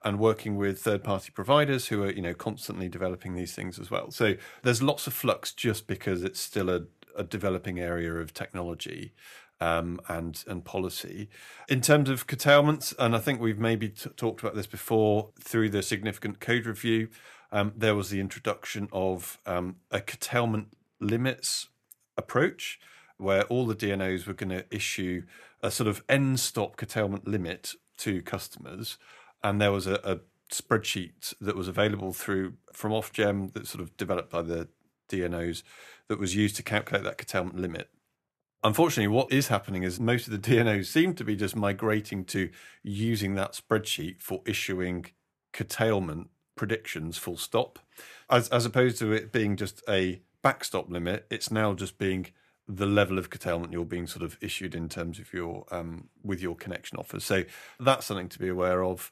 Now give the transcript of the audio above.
and working with third-party providers who are you know, constantly developing these things as well. so there's lots of flux just because it's still a, a developing area of technology um, and, and policy in terms of curtailments. and i think we've maybe t- talked about this before through the significant code review. Um, there was the introduction of um, a curtailment limits approach. Where all the DNOs were going to issue a sort of end stop curtailment limit to customers. And there was a, a spreadsheet that was available through From Offgem that's sort of developed by the DNOs that was used to calculate that curtailment limit. Unfortunately, what is happening is most of the DNOs seem to be just migrating to using that spreadsheet for issuing curtailment predictions full stop. As As opposed to it being just a backstop limit, it's now just being the level of curtailment you're being sort of issued in terms of your um, with your connection offers. so that's something to be aware of